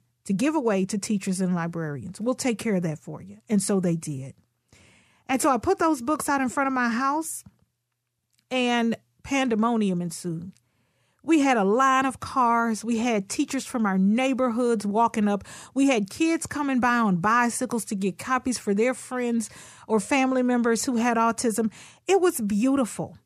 to give away to teachers and librarians. We'll take care of that for you. And so they did. And so I put those books out in front of my house, and pandemonium ensued. We had a line of cars, we had teachers from our neighborhoods walking up, we had kids coming by on bicycles to get copies for their friends or family members who had autism. It was beautiful.